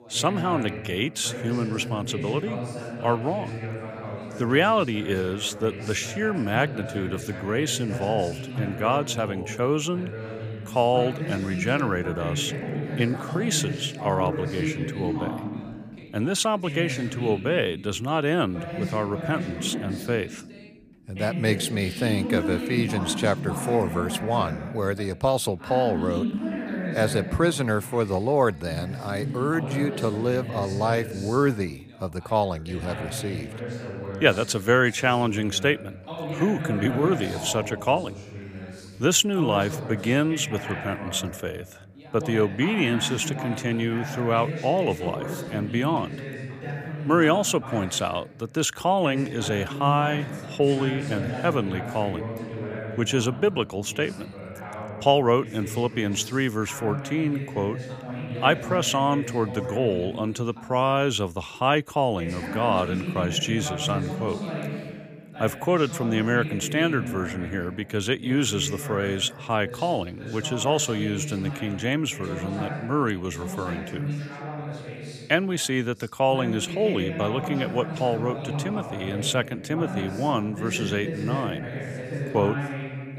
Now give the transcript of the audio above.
somehow negates human responsibility are wrong. The reality is that the sheer magnitude of the grace involved in God's having chosen, called, and regenerated us increases our obligation to obey. And this obligation to obey does not end with our repentance and faith and that makes me think of ephesians chapter 4 verse 1 where the apostle paul wrote as a prisoner for the lord then i urge you to live a life worthy of the calling you have received yeah that's a very challenging statement who can be worthy of such a calling this new life begins with repentance and faith but the obedience is to continue throughout all of life and beyond Murray also points out that this calling is a high, holy, and heavenly calling, which is a biblical statement. Paul wrote in Philippians three verse 14, quote, "I press on toward the goal unto the prize of the high calling of God in Christ Jesus." Unquote. I've quoted from the American Standard version here because it uses the phrase "high calling," which is also used in the King James Version that Murray was referring to. And we see that the calling is holy by looking at what Paul wrote to Timothy in 2 Timothy 1, verses 8 and 9, quote,